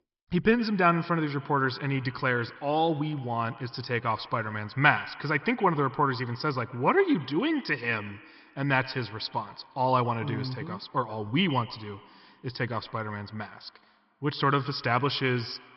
he pins him down in front of these reporters and he declares all we want is to take off Spider-Man's mask cuz I think one of the reporters even says like what are you doing to him and that's his response all I want to do is mm-hmm. take off or all we want to do is take off Spider-Man's mask which sort of establishes